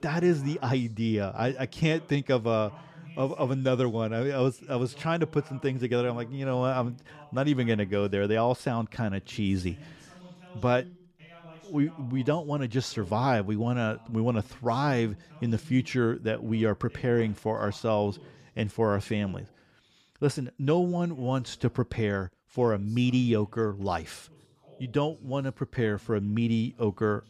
that is the idea. I, I can't think of a. Of, of another one. I, I, was, I was trying to put some things together. I'm like, you know, I'm, I'm not even going to go there. They all sound kind of cheesy. But we, we don't want to just survive. We want We want to thrive in the future that we are preparing for ourselves and for our families. Listen, no one wants to prepare for a mediocre life. You don't want to prepare for a mediocre